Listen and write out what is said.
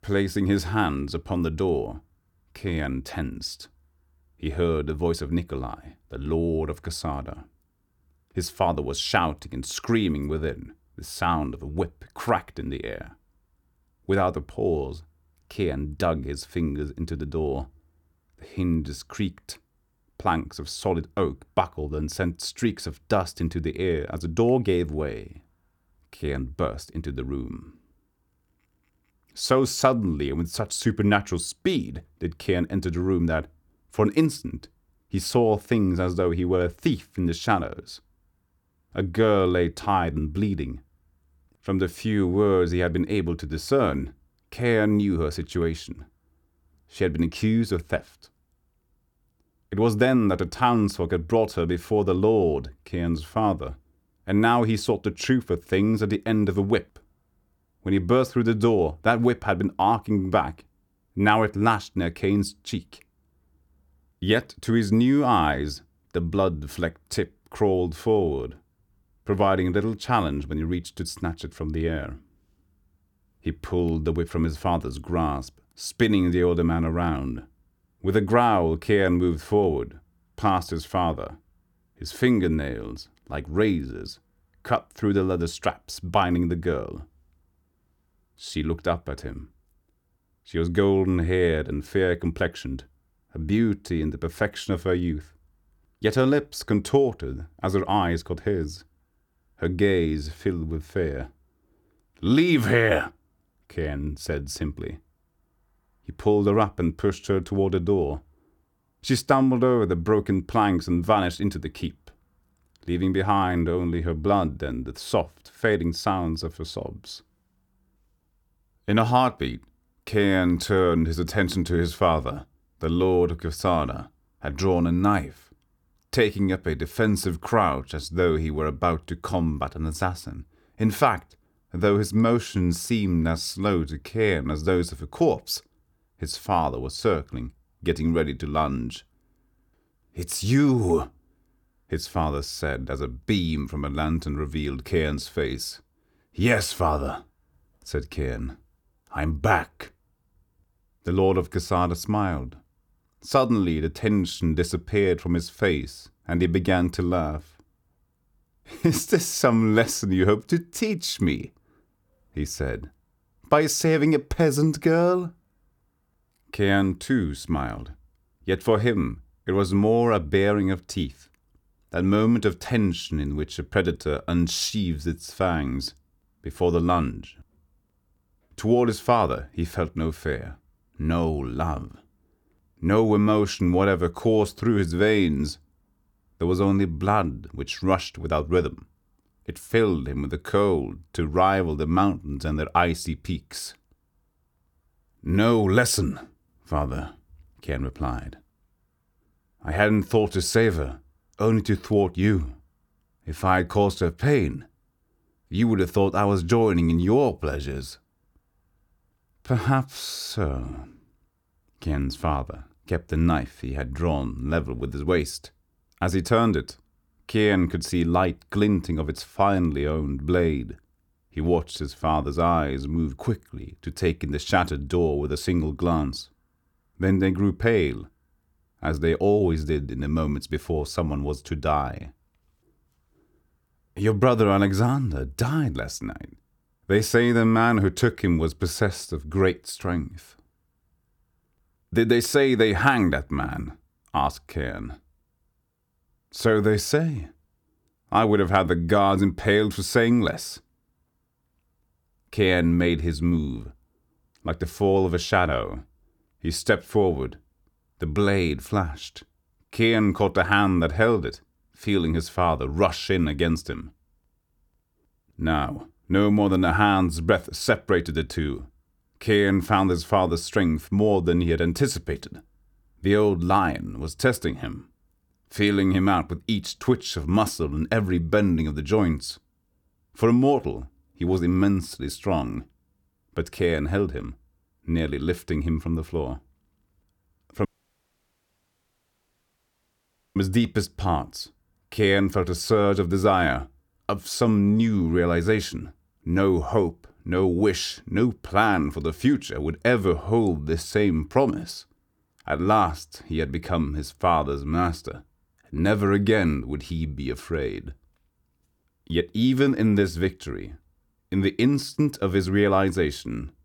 Placing his hands upon the door, Cairn tensed. He heard the voice of Nikolai, the lord of Kasada. His father was shouting and screaming within, the sound of a whip cracked in the air. Without a pause, Kian dug his fingers into the door. The hinges creaked, planks of solid oak buckled and sent streaks of dust into the air as the door gave way. Kian burst into the room so suddenly and with such supernatural speed did Cairn enter the room that for an instant he saw things as though he were a thief in the shadows. A girl lay tied and bleeding from the few words he had been able to discern. Cain knew her situation. She had been accused of theft. It was then that a the townsfolk had brought her before the Lord, Cain's father, and now he sought the truth of things at the end of a whip. When he burst through the door, that whip had been arcing back, and now it lashed near Cain's cheek. Yet to his new eyes, the blood flecked tip crawled forward, providing a little challenge when he reached to snatch it from the air. He pulled the whip from his father's grasp, spinning the older man around. With a growl, Cairn moved forward, past his father. His fingernails, like razors, cut through the leather straps binding the girl. She looked up at him. She was golden haired and fair complexioned, a beauty in the perfection of her youth. Yet her lips contorted as her eyes caught his. Her gaze filled with fear. Leave here! Cain said simply. He pulled her up and pushed her toward the door. She stumbled over the broken planks and vanished into the keep, leaving behind only her blood and the soft, fading sounds of her sobs. In a heartbeat, Cain turned his attention to his father. The Lord of Gosada, had drawn a knife, taking up a defensive crouch as though he were about to combat an assassin. In fact, Though his motions seemed as slow to Cairn as those of a corpse, his father was circling, getting ready to lunge. "It's you," his father said, as a beam from a lantern revealed Cairn's face. "Yes, father," said Cairn. "I'm back." The Lord of Cassada smiled. Suddenly, the tension disappeared from his face, and he began to laugh. "Is this some lesson you hope to teach me?" He said, By saving a peasant girl? Cairn, too, smiled. Yet for him, it was more a baring of teeth, that moment of tension in which a predator unsheathes its fangs before the lunge. Toward his father, he felt no fear, no love. No emotion whatever coursed through his veins. There was only blood which rushed without rhythm. It filled him with a cold to rival the mountains and their icy peaks. No lesson, Father," Ken replied. "I hadn't thought to save her, only to thwart you. If I had caused her pain, you would have thought I was joining in your pleasures. Perhaps so," Ken's father kept the knife he had drawn level with his waist, as he turned it. Kiirn could see light glinting of its finely owned blade. He watched his father's eyes move quickly to take in the shattered door with a single glance. Then they grew pale as they always did in the moments before someone was to die. Your brother Alexander died last night. They say the man who took him was possessed of great strength. Did they say they hanged that man? asked Cairn. So they say. I would have had the guards impaled for saying less. Kian made his move, like the fall of a shadow. He stepped forward. The blade flashed. Kian caught the hand that held it, feeling his father rush in against him. Now, no more than a hand's breadth separated the two. Kian found his father's strength more than he had anticipated. The old lion was testing him feeling him out with each twitch of muscle and every bending of the joints. For a mortal, he was immensely strong, but Cairn held him, nearly lifting him from the floor. From his deepest parts, Cairn felt a surge of desire, of some new realization. No hope, no wish, no plan for the future would ever hold this same promise. At last, he had become his father's master. Never again would he be afraid. Yet even in this victory, in the instant of his realization,